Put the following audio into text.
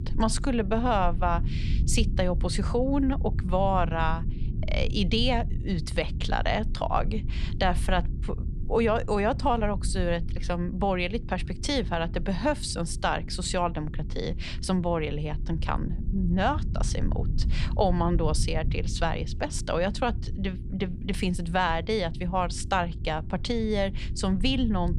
Man skulle behöva sitta i opposition och vara idéutvecklare ett tag. Därför att... Och jag, och jag talar också ur ett liksom borgerligt perspektiv här. att Det behövs en stark socialdemokrati som borgerligheten kan nöta sig mot. Om man då ser till Sveriges bästa. Och jag tror att det, det, det finns ett värde i att vi har starka partier som vill